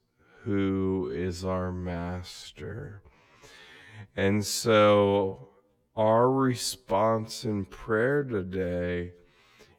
who is our master. And so, our response in prayer today